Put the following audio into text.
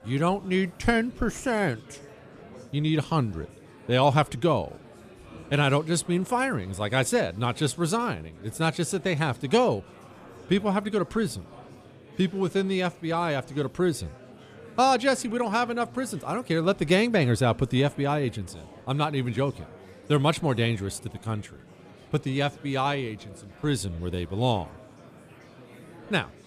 you don't need 10%. You need 100. They all have to go. And I don't just mean firings, like I said, not just resigning. It's not just that they have to go. People have to go to prison. People within the FBI have to go to prison. Ah, uh, Jesse, we don't have enough prisons. I don't care. Let the gangbangers out. Put the FBI agents in. I'm not even joking. They're much more dangerous to the country. Put the FBI agents in prison where they belong. Now,